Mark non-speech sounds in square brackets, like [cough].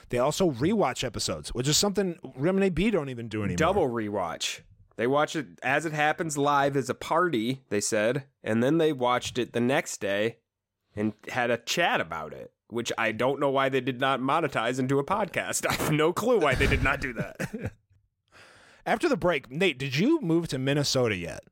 They also rewatch episodes, which is something Rem and AB don't even do anymore. Double rewatch. They watch it as it happens live as a party, they said. And then they watched it the next day and had a chat about it. Which I don't know why they did not monetize into a podcast. I have no clue why they did not do that. [laughs] After the break, Nate, did you move to Minnesota yet?